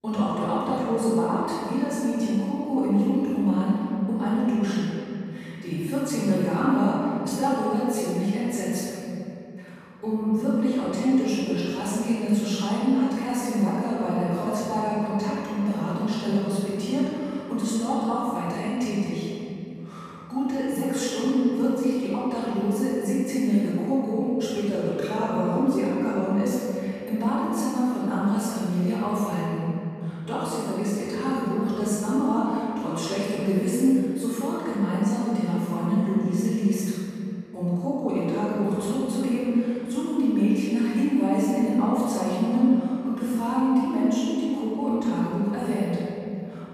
Und auch der Obdachlose bat, wie das Mädchen Coco im Jugendroman, um eine Dusche. Die 14-jährige Amra ist darüber ziemlich entsetzt. Um wirklich authentisch über Straßenkinder zu schreiben, hat Kerstin Wacker bei der Kreuzberger Kontakt- und Beratungsstelle hospitiert und ist dort auch weiterhin tätig. Gute sechs Stunden wird sich die obdachlose 17-jährige Coco, später wird klar, warum sie abgehauen ist, im Badezimmer von Amras Familie aufhalten. Doch sie vergisst ihr Tagebuch, das Amra, trotz schlechtem Gewissen, sofort gemeinsam mit ihrer Freundin Luise liest. Um Coco ihr Tagebuch zurückzugeben, suchen die Mädchen nach Hinweisen in den Aufzeichnungen und befragen die Menschen, die Coco im Tagebuch erwähnt.